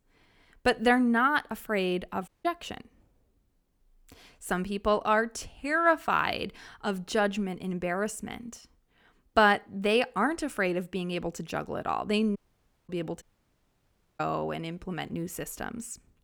but they're not afraid of rejection. Some people are terrified of judgment and embarrassment, but they aren't afraid of being able to juggle it all. They know they'll be able to grow and implement new systems.